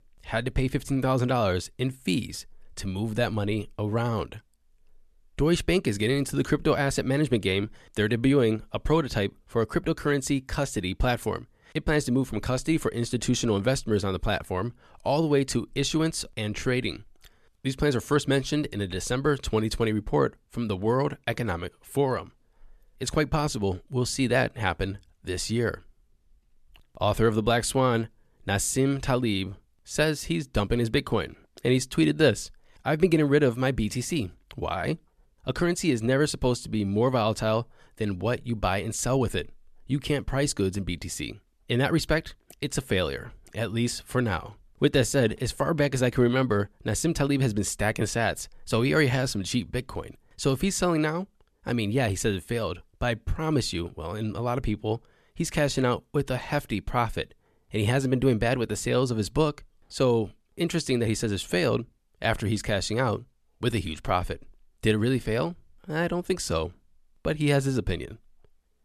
had to pay $15,000 in fees to move that money around. Deutsche Bank is getting into the crypto asset management game. They're debuting a prototype for a cryptocurrency custody platform. It plans to move from custody for institutional investors on the platform all the way to issuance and trading. These plans are first mentioned in a December 2020 report from the World Economic Forum. It's quite possible we'll see that happen this year. Author of The Black Swan, Nassim Talib, says he's dumping his Bitcoin. And he's tweeted this: I've been getting rid of my BTC. Why? A currency is never supposed to be more volatile than what you buy and sell with it. You can't price goods in BTC. In that respect, it's a failure, at least for now. With that said, as far back as I can remember, Nassim Talib has been stacking sats, so he already has some cheap Bitcoin. So if he's selling now, I mean, yeah, he says it failed, but I promise you, well, in a lot of people, he's cashing out with a hefty profit and he hasn't been doing bad with the sales of his book. So interesting that he says it's failed after he's cashing out with a huge profit. Did it really fail? I don't think so, but he has his opinion.